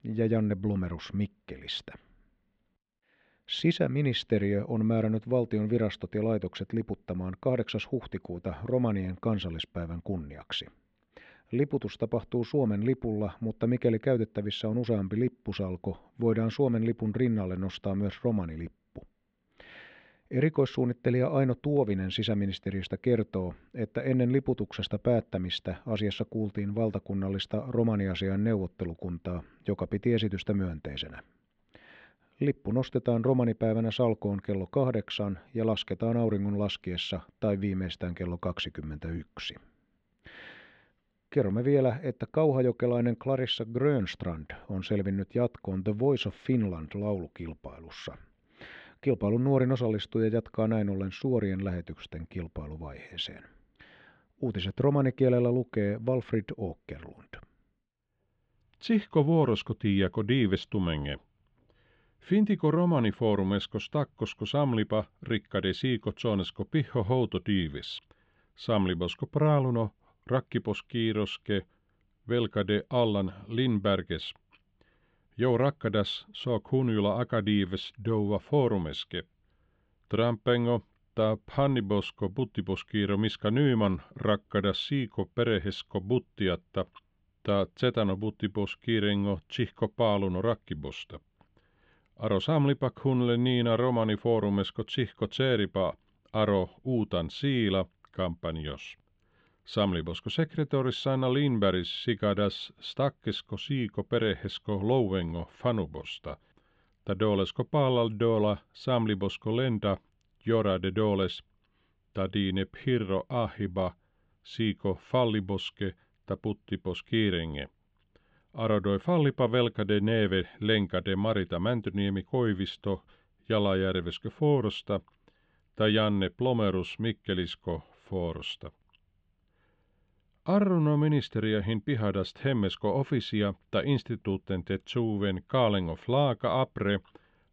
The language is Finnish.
ja Janne Blomerus Mikkelistä. Sisäministeriö on määrännyt valtion virastot ja laitokset liputtamaan 8. huhtikuuta romanien kansallispäivän kunniaksi. Liputus tapahtuu Suomen lipulla, mutta mikäli käytettävissä on useampi lippusalko, voidaan Suomen lipun rinnalle nostaa myös romanilippu. Erikoissuunnittelija Aino Tuovinen sisäministeriöstä kertoo, että ennen liputuksesta päättämistä asiassa kuultiin valtakunnallista romaniasian neuvottelukuntaa, joka piti esitystä myönteisenä. Lippu nostetaan romanipäivänä salkoon kello kahdeksan ja lasketaan auringon laskiessa tai viimeistään kello 21. Kerromme vielä, että kauhajokelainen Clarissa Grönstrand on selvinnyt jatkoon The Voice of Finland laulukilpailussa. Kilpailun nuorin osallistuja jatkaa näin ollen suorien lähetysten kilpailuvaiheeseen. Uutiset romanikielellä lukee Walfrid Åkerlund. Tsihko jako diivestumenge, Fintiko romani foorumesko stakkosko samlipa rikkade siiko tsonesko piho houto tiivis. Samlibosko praaluno rakkiposkiiroske velkade allan linberges. Jou rakkadas sok hunjula akadiives douva foorumeske. Trampengo ta pannibosko buttiposkiiro miska nyyman rakkadas siiko perehesko buttiatta ta tsetano buttiposkiirengo paaluno rakkibosta. Aro samlipak niinä niina romani forumesko tsihko aro uutan siila kampanjos. Samlibosko sekretorissa Anna sikadas stakkesko siiko perehesko louvengo fanubosta. Ta dolesko pallal dola samlibosko lenda jorade de doles ta pirro ahiba siiko falliboske ta puttipos Aro doi fallipa velkade neve lenkade Marita Mäntyniemi Koivisto Jalajärveskö Foorosta tai Janne Plomerus Mikkelisko Foorosta. Arruno ministeriähin pihadast hemmesko ofisia tai instituutten te Kaalingo kaalengo flaaka apre,